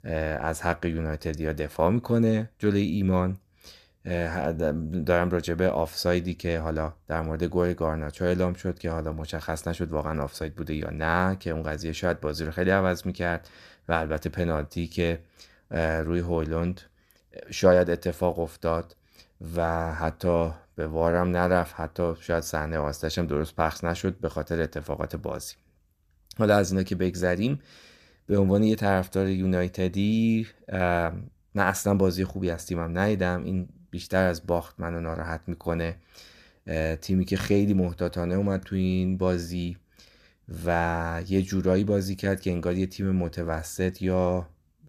از حق یونایتد یا دفاع میکنه جلوی ایمان دارم راجبه به آفسایدی که حالا در مورد گل گارناچو اعلام شد که حالا مشخص نشد واقعا آفساید بوده یا نه که اون قضیه شاید بازی رو خیلی عوض میکرد و البته پنالتی که روی هویلند شاید اتفاق افتاد و حتی به وارم نرفت حتی شاید صحنه آستشم درست پخش نشد به خاطر اتفاقات بازی حالا از اینا که بگذریم به عنوان یه طرفدار یونایتدی من اصلا بازی خوبی از تیمم ندیدم این بیشتر از باخت منو ناراحت میکنه تیمی که خیلی محتاطانه اومد تو این بازی و یه جورایی بازی کرد که انگار یه تیم متوسط یا